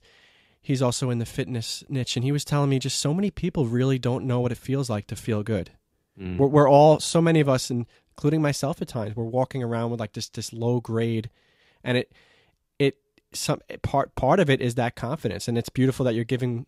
he's also in the fitness niche and he was telling me just so many people really don't know what it feels like to feel good mm. we're, we're all so many of us in Including myself at times, we're walking around with like this this low grade, and it it some it, part part of it is that confidence, and it's beautiful that you're giving